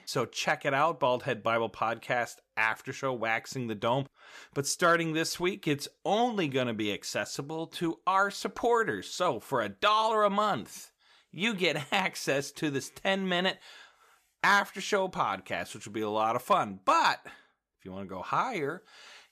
so check it out Baldhead Bible Podcast, after show, waxing the dome. But starting this week, it's only going to be accessible to our supporters. So for a dollar a month, you get access to this 10 minute after show podcast, which will be a lot of fun. But if you want to go higher,